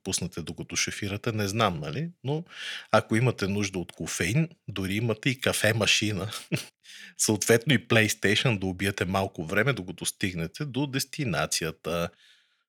докато шофирате, не знам, нали? Но ако имате нужда от кофеин, дори имате и кафе машина, съответно и PlayStation, да убиете малко време, докато стигнете до дестинацията.